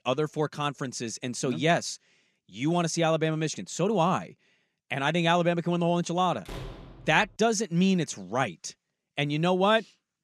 other four conferences. And so, yep. yes, you want to see Alabama Michigan. So do I. And I think Alabama can win the whole enchilada. That doesn't mean it's right. And you know what?